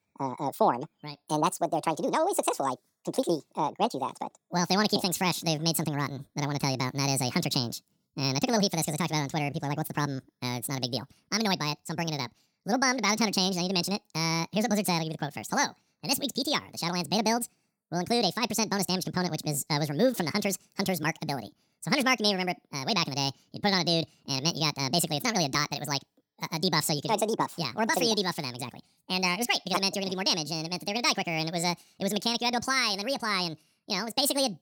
uh, uh, form right and that's what they're trying to do not always successful I completely uh, grant you that, but well, if they want to keep okay. things fresh, they've made something rotten that I want to tell you about, and that is a hunter change and I took a little heat for this because I talked about it on Twitter and people are like, what's the problem? Uh, it's not a big deal. I'm annoyed by it, so I'm bringing it up A little bummed about a hunter change and I need to mention it uh, Here's what blizzard said I'll give you the quote first. hello. And this week's PTR, the Shadowlands beta builds, will include a five percent bonus damage component, which is uh, was removed from the Hunter's Hunter's Mark ability. So Hunter's Mark, you may remember it uh, way back in the day. You'd put it on a dude, and it meant you got uh, basically it's not really a dot, but it was like a, a debuff. So you could no, it's a debuff. Yeah, or a it's buff a for you, debuff for them, exactly. And uh, it was great because it meant you were going to do more damage, and it meant that they were going to die quicker. And it was a it was a mechanic you had to apply and then reapply and you know, it's basically a